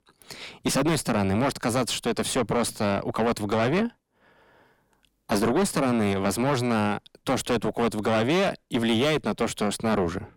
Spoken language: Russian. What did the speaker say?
И с одной стороны, может казаться, что это все просто у кого-то в голове, а с другой стороны, возможно, то, что это у кого-то в голове, и влияет на то, что снаружи.